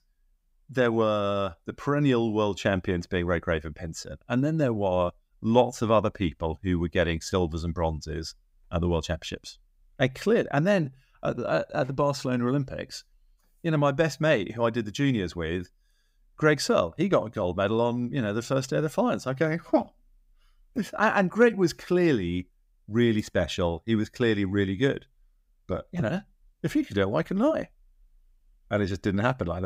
there were the perennial world champions being ray grave and Pinson. and then there were lots of other people who were getting silvers and bronzes at the world championships. and then at the barcelona olympics, you know, my best mate who i did the juniors with, greg searle, he got a gold medal on, you know, the first day of the finals. i go, what? and greg was clearly really special. he was clearly really good. but, you know, if he could do it, why couldn't i? And it just didn't happen like